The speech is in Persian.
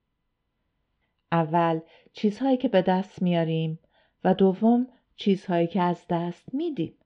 که از دست میدی. اول چیزهایی که به دست میاریم و دوم چیزهایی که از دست میدیم.